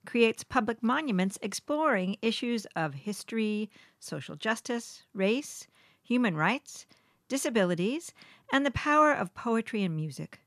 creates public monuments exploring issues of history, social justice, race, human rights, disabilities, and the power of poetry and music.